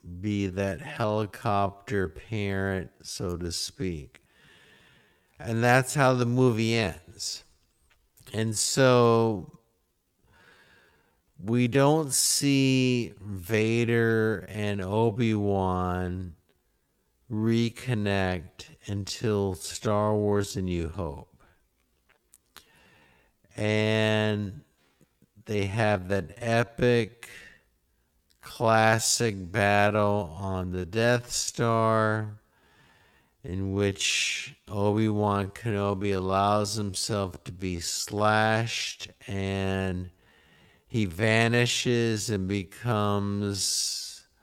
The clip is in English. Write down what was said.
be that helicopter parent so to speak and that's how the movie ends and so we don't see vader and obi-wan reconnect until star wars and new hope and they have that epic Classic battle on the Death Star, in which Obi Wan Kenobi allows himself to be slashed and he vanishes and becomes